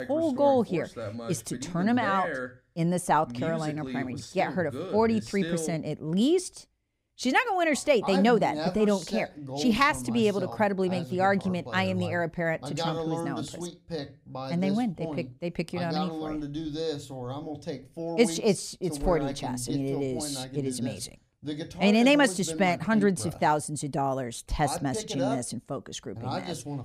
whole goal here is to turn them out in the South Carolina primary, get her to 43% at least, she's not going to win her state they know that but they don't care she has to be able to credibly make the argument i am the heir apparent to trump who is now in prison and they win they pick they pick your nominee for you it's it's it's 40 chess i mean it is it is amazing I mean, and they must have spent hundreds of thousands of dollars test messaging this and focus grouping this